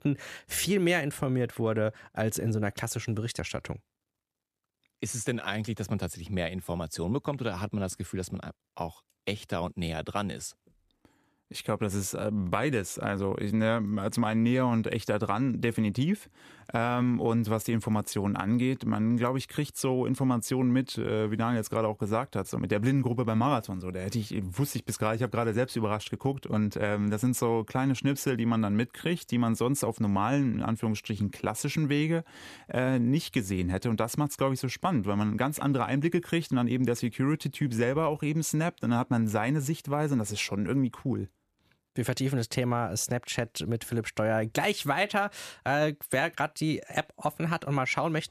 viel mehr informiert wurde als in so einer klassischen Berichterstattung. Ist es denn eigentlich, dass man tatsächlich mehr Informationen bekommt oder hat man das Gefühl, dass man auch echter und näher dran ist? Ich glaube, das ist äh, beides. Also, ich, ne, zum einen näher und echter dran, definitiv. Ähm, und was die Informationen angeht, man, glaube ich, kriegt so Informationen mit, äh, wie Daniel jetzt gerade auch gesagt hat, so mit der blinden Gruppe beim Marathon. So, da hätte ich, wusste ich bis gerade, ich habe gerade selbst überrascht geguckt. Und ähm, das sind so kleine Schnipsel, die man dann mitkriegt, die man sonst auf normalen, in Anführungsstrichen, klassischen Wege äh, nicht gesehen hätte. Und das macht es, glaube ich, so spannend, weil man ganz andere Einblicke kriegt und dann eben der Security-Typ selber auch eben snappt und dann hat man seine Sichtweise. Und das ist schon irgendwie cool. Wir vertiefen das Thema Snapchat mit Philipp Steuer gleich weiter. Äh, wer gerade die App offen hat und mal schauen